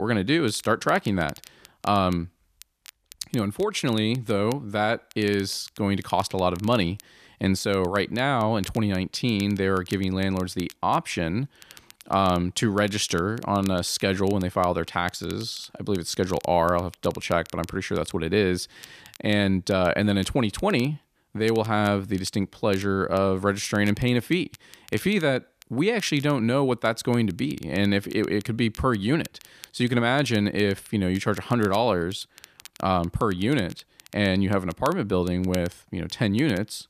we're going to do is start tracking that. Um, You know, unfortunately, though, that is going to cost a lot of money. And so, right now in 2019, they are giving landlords the option um, to register on a schedule when they file their taxes. I believe it's Schedule R. I'll have to double check, but I'm pretty sure that's what it is. And uh, and then in 2020, they will have the distinct pleasure of registering and paying a fee—a fee that we actually don't know what that's going to be. And if it, it could be per unit, so you can imagine if you know you charge $100 um, per unit and you have an apartment building with you know 10 units